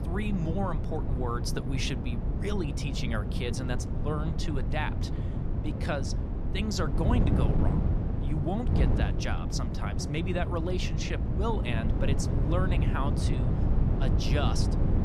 three more important words that we should be really teaching our kids and that's learn to adapt because Things are going to go wrong. You won't get that job sometimes. Maybe that relationship will end, but it's learning how to adjust